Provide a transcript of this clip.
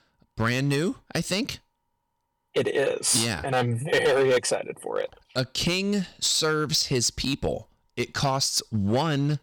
brand new, I think. It is. Yeah. And I'm very excited for it. A king serves his people, it costs one